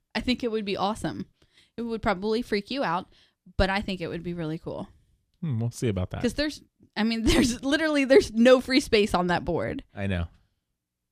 I think it would be awesome. It would probably freak you out, but I think it would be really cool. Hmm, we'll see about that. Because there's, I mean, there's literally there's no free space on that board. I know.